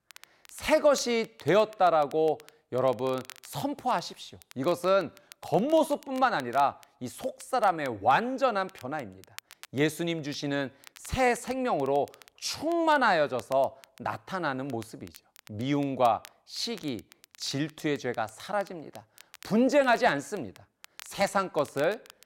새 것이 되었다라고 여러분 선포하십시오. 이것은 겉모습뿐만 아니라 이 속사람의 완전한 변화입니다. 예수님 주시는 새 생명으로 충만하여져서 나타나는 모습이죠. 미움과 시기, 질투의 죄가 사라집니다. 분쟁하지 않습니다. 세상 것을